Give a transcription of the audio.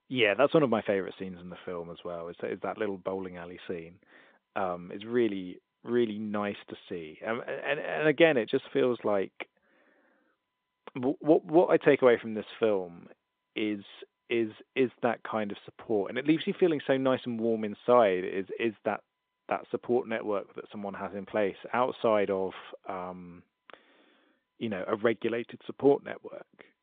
yeah, that's one of my favorite scenes in the film as well. Is that, is that little bowling alley scene? Um, it's really, really nice to see. And, and and again, it just feels like what what I take away from this film is is is that kind of support, and it leaves you feeling so nice and warm inside. Is is that that support network that someone has in place outside of um, you know, a regulated support network